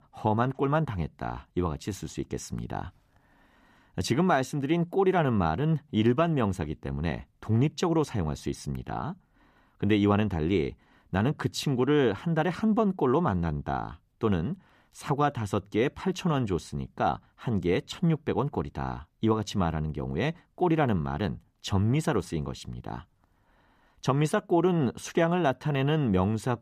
험한 꼴만 당했다. 이와 같이 쓸수 있겠습니다. 지금 말씀드린 꼴이라는 말은 일반 명사기 때문에 독립적으로 사용할 수 있습니다. 근데 이와는 달리 나는 그 친구를 한 달에 한번 꼴로 만난다. 또는 사과 5개에 8,000원 줬으니까 1개에 1,600원 꼴이다. 이와 같이 말하는 경우에 꼴이라는 말은 전미사로 쓰인 것입니다. 전미사 꼴은 수량을 나타내는